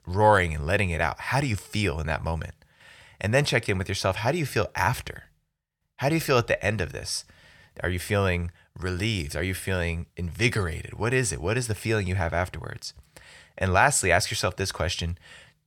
roaring and letting it out? How do you feel in that moment? And then check in with yourself how do you feel after? How do you feel at the end of this? Are you feeling relieved? Are you feeling invigorated? What is it? What is the feeling you have afterwards? And lastly, ask yourself this question.